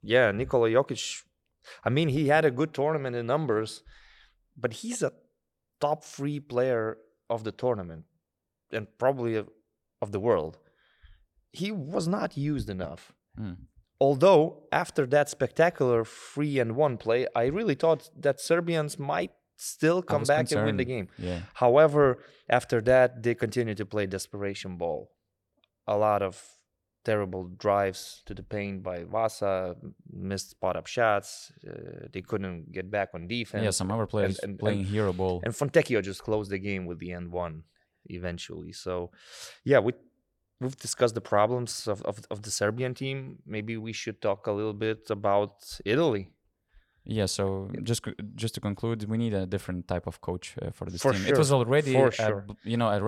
yeah, Nikola Jokic. I mean, he had a good tournament in numbers, but he's a top three player of the tournament and probably of the world. He was not used enough. Mm. Although after that spectacular three and one play, I really thought that Serbians might still come back concerned. and win the game. Yeah. However, after that, they continued to play desperation ball. A lot of terrible drives to the paint by Vasa, missed spot up shots. Uh, they couldn't get back on defense. Yeah, some other players and, and, playing and, hero ball. And Fontecchio just closed the game with the end one eventually. So, yeah, we. We've discussed the problems of, of, of the serbian team maybe we should talk a little bit about italy yeah so just just to conclude we need a different type of coach uh, for this for team sure. it was already a, sure. you know a